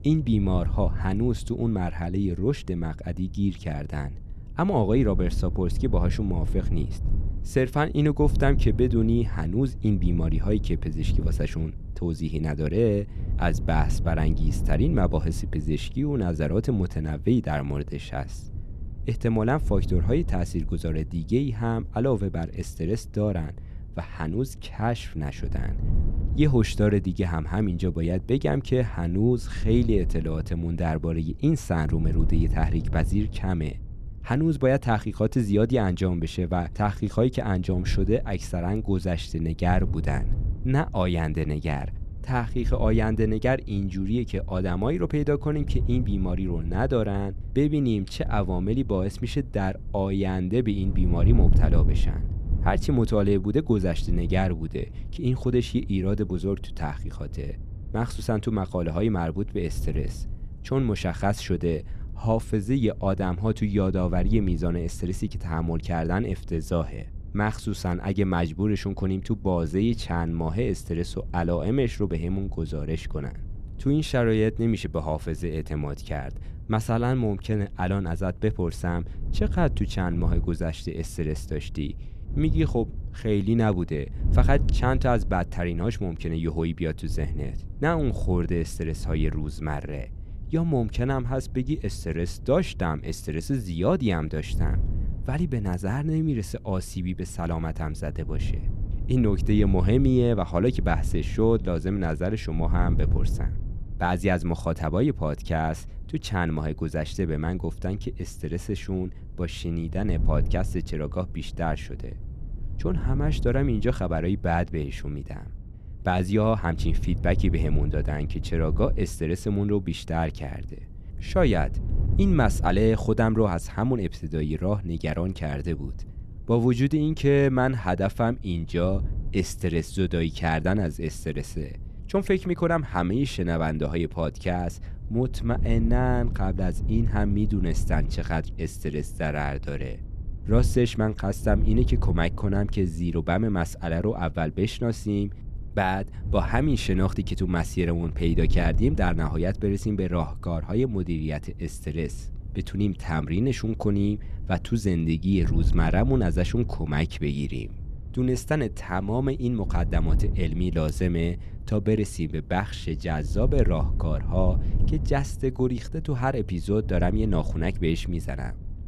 این بیمارها هنوز تو اون مرحله رشد مقعدی گیر کردن. اما آقای رابرت ساپورسکی باهاشون موافق نیست. صرفا اینو گفتم که بدونی هنوز این بیماری هایی که پزشکی واسهشون توضیحی نداره از بحث برانگیزترین مباحث پزشکی و نظرات متنوعی در موردش است. احتمالا فاکتورهای تاثیرگذار دیگه ای هم علاوه بر استرس دارند و هنوز کشف نشدن. یه هشدار دیگه هم همینجا باید بگم که هنوز خیلی اطلاعاتمون درباره این سندروم روده تحریک پذیر کمه. هنوز باید تحقیقات زیادی انجام بشه و تحقیقهایی که انجام شده اکثرا گذشته نگر بودن. نه آینده نگر تحقیق آینده نگر اینجوریه که آدمایی رو پیدا کنیم که این بیماری رو ندارن ببینیم چه عواملی باعث میشه در آینده به این بیماری مبتلا بشن هرچی مطالعه بوده گذشته نگر بوده که این خودش یه ایراد بزرگ تو تحقیقاته مخصوصا تو مقاله های مربوط به استرس چون مشخص شده حافظه ی آدم ها تو یادآوری میزان استرسی که تحمل کردن افتضاحه مخصوصا اگه مجبورشون کنیم تو بازه ی چند ماه استرس و علائمش رو به همون گزارش کنن تو این شرایط نمیشه به حافظه اعتماد کرد مثلا ممکنه الان ازت بپرسم چقدر تو چند ماه گذشته استرس داشتی میگی خب خیلی نبوده فقط چند تا از بدترین هاش ممکنه یه بیاد تو ذهنت نه اون خورده استرس های روزمره یا ممکنم هست بگی استرس داشتم استرس زیادی هم داشتم ولی به نظر نمیرسه آسیبی به سلامتم زده باشه این نکته مهمیه و حالا که بحثش شد لازم نظر شما هم بپرسن بعضی از مخاطبای پادکست تو چند ماه گذشته به من گفتن که استرسشون با شنیدن پادکست چراگاه بیشتر شده چون همش دارم اینجا خبرهای بد بهشون میدم بعضی ها همچین فیدبکی به همون دادن که چراگاه استرسمون رو بیشتر کرده شاید این مسئله خودم رو از همون ابتدایی راه نگران کرده بود با وجود اینکه من هدفم اینجا استرس زدایی کردن از استرسه چون فکر میکنم همه شنونده های پادکست مطمئنا قبل از این هم میدونستن چقدر استرس ضرر داره راستش من قصدم اینه که کمک کنم که زیر و بم مسئله رو اول بشناسیم بعد با همین شناختی که تو مسیرمون پیدا کردیم در نهایت برسیم به راهکارهای مدیریت استرس بتونیم تمرینشون کنیم و تو زندگی روزمرمون ازشون کمک بگیریم دونستن تمام این مقدمات علمی لازمه تا برسیم به بخش جذاب راهکارها که جسته گریخته تو هر اپیزود دارم یه ناخونک بهش میزنم